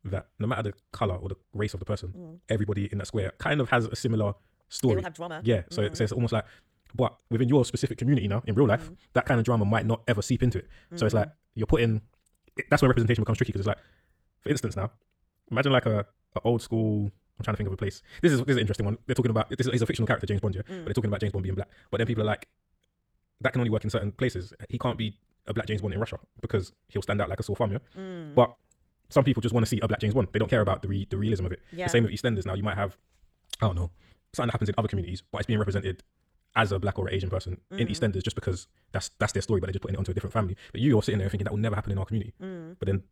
that no matter the color or the Race of the person, mm. everybody in that square kind of has a similar story. They will have drama, yeah. So, mm. it, so it's almost like, but within your specific community now in real life, mm. that kind of drama might not ever seep into it. Mm. So it's like you're putting. That's when representation becomes tricky because it's like, for instance, now, imagine like a, an old school. I'm trying to think of a place. This is this is an interesting one. They're talking about this is he's a fictional character, James Bond, yeah, mm. but they're talking about James Bond being black. But then people are like, that can only work in certain places. He can't be a black James Bond in Russia because he'll stand out like a sore thumb, yeah. Mm. But some people just want to see a black James Bond. They don't care about the re- the realism of it. Yeah. The same with EastEnders now. You might have, I oh, don't know. Something that happens in other communities, but it's being represented as a black or an Asian person mm. in Eastenders just because that's that's their story, but they're just putting it onto a different family. But you are sitting there thinking that will never happen in our community. Mm. But then